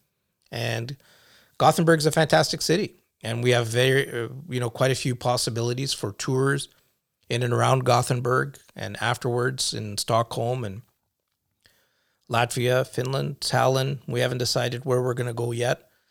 and gothenburg is a fantastic city and we have very uh, you know quite a few possibilities for tours in and around gothenburg and afterwards in stockholm and latvia finland tallinn we haven't decided where we're going to go yet